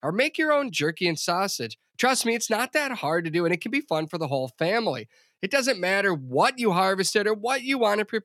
or make your own jerky and sausage. Trust me, it's not that hard to do and it can be fun for the whole family. It doesn't matter what you harvested or what you want to